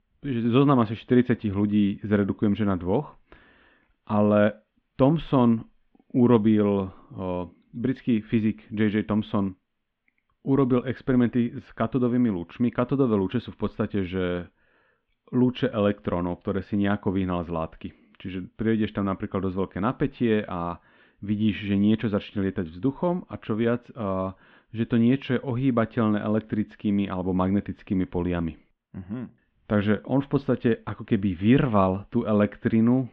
že zoznam asi 40 ľudí, zredukujem, že na dvoch, ale Thomson urobil britský fyzik J.J. Thomson urobil experimenty s katodovými lúčmi. Katodové lúče sú v podstate, že lúče elektrónov, ktoré si nejako vyhnal z látky. Čiže prídeš tam napríklad dosť veľké napätie a vidíš, že niečo začne lietať vzduchom a čo viac, že to niečo je ohýbateľné elektrickými alebo magnetickými poliami. Uh -huh. Takže on v podstate ako keby vyrval tú elektrinu